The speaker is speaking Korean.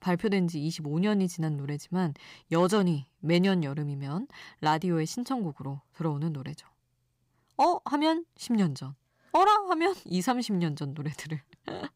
발표된 지 25년이 지난 노래지만, 여전히 매년 여름이면 라디오의 신청곡으로 들어오는 노래죠. 어? 하면 10년 전. 어라? 하면 20, 30년 전 노래들을